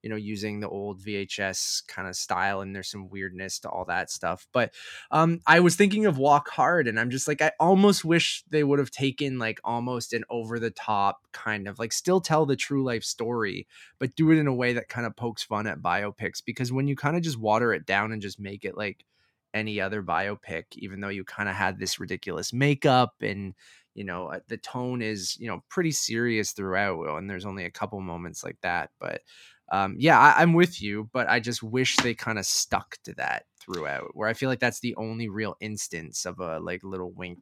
you know using the old VHS kind of style and there's some weirdness to all that stuff but um I was thinking of Walk Hard and I'm just like I almost wish they would have taken like almost an over the top kind of like still tell the true life story but do it in a way that kind of pokes fun at biopics because when you kind of just water it down and just make it like any other biopic even though you kind of had this ridiculous makeup and you know the tone is you know pretty serious throughout and there's only a couple moments like that but um, yeah, I, I'm with you, but I just wish they kind of stuck to that throughout. Where I feel like that's the only real instance of a like little wink